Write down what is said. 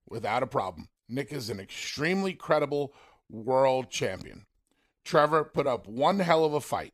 without a problem. Nick is an extremely credible world champion. Trevor put up one hell of a